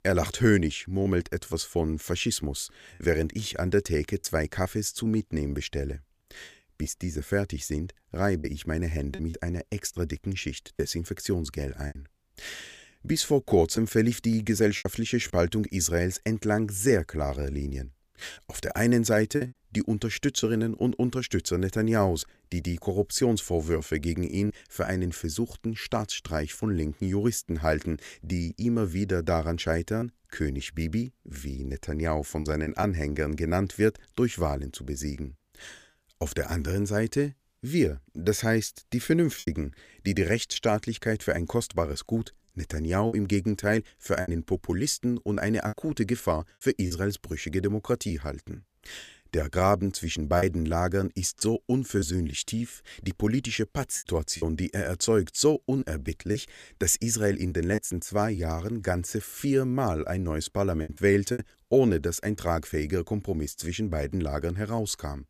Er lacht höhnig, murmelt etwas von Faschismus, während ich an der Theke zwei Kaffees zu Mitnehmen bestelle. Bis diese fertig sind, reibe ich meine Hände mit einer extra dicken Schicht Desinfektionsgel ein. Bis vor kurzem verlief die gesellschaftliche Spaltung Israels entlang sehr klarer Linien. Auf der einen Seite die Unterstützerinnen und Unterstützer Netanyaus, die die Korruptionsvorwürfe gegen ihn für einen versuchten Staatsstreich von linken Juristen halten, die immer wieder daran scheitern, König Bibi, wie Netanjau von seinen Anhängern genannt wird, durch Wahlen zu besiegen. Auf der anderen Seite wir, das heißt die vernünftigen, die die Rechtsstaatlichkeit für ein kostbares Gut, Netanjau im Gegenteil für einen Populisten und eine akute Gefahr für Israels brüchige Demokratie halten. Der Graben zwischen beiden Lagern ist so unversöhnlich tief, die politische Pattsituation, die er erzeugt, so unerbittlich, dass Israel in den letzten zwei Jahren ganze viermal ein neues Parlament wählte, ohne dass ein tragfähiger Kompromiss zwischen beiden Lagern herauskam.